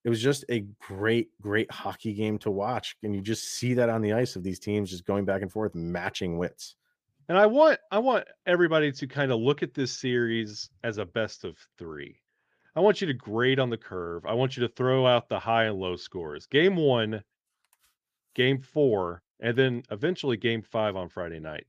it was just a great, great hockey game to watch. And you just see that on the ice of these teams just going back and forth, matching wits. And I want, I want everybody to kind of look at this series as a best of three. I want you to grade on the curve. I want you to throw out the high and low scores. Game one, game four, and then eventually game five on Friday night.